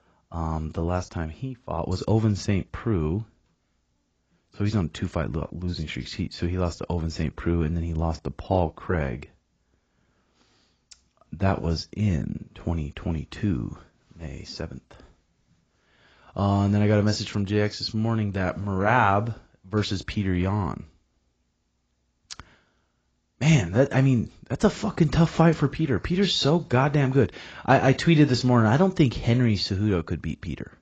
um, the last time he fought was oven st prue so he's on two fight losing streaks he, so he lost to oven st prue and then he lost to paul craig that was in 2022 may 7th uh, and then i got a message from jx this morning that Marab versus peter yawn Man, that I mean, that's a fucking tough fight for Peter. Peter's so goddamn good. I, I tweeted this morning. I don't think Henry Cejudo could beat Peter.